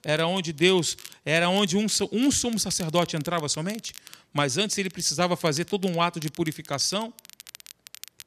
era onde Deus, era onde um um sumo sacerdote entrava somente, mas antes ele precisava fazer todo um ato de purificação.